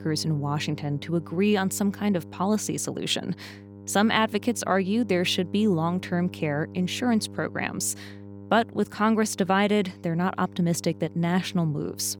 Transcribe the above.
in Washington to agree on some kind of policy solution. Some advocates argue there should be long term care insurance programs. But with Congress divided, they're not optimistic that national moves